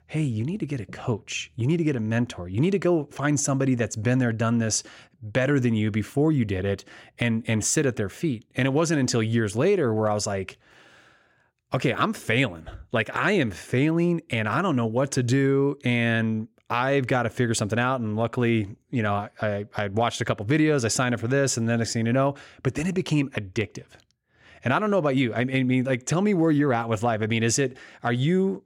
Hey, you need to get a coach. You need to get a mentor. You need to go find somebody that's been there, done this, better than you before you did it, and and sit at their feet. And it wasn't until years later where I was like, okay, I'm failing. Like I am failing, and I don't know what to do, and I've got to figure something out. And luckily, you know, I I watched a couple of videos, I signed up for this, and then next thing you know, but then it became addictive. And I don't know about you. I mean, like, tell me where you're at with life. I mean, is it? Are you?